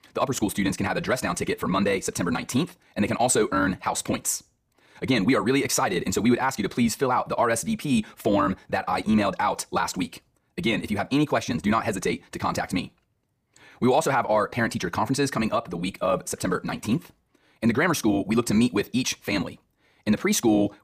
the upper school students can have a dress down ticket for Monday, September 19th, and they can also earn house points. Again, we are really excited, and so we would ask you to please fill out the RSVP form that I emailed out last week. Again, if you have any questions, do not hesitate to contact me. We will also have our parent teacher conferences coming up the week of September 19th. In the grammar school, we look to meet with each family. In the preschool,